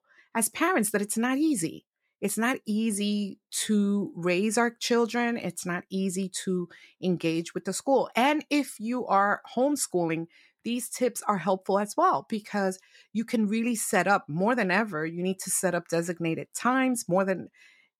as parents that it's not easy. It's not easy to raise our children, it's not easy to engage with the school. And if you are homeschooling, these tips are helpful as well because you can really set up more than ever. You need to set up designated times more than,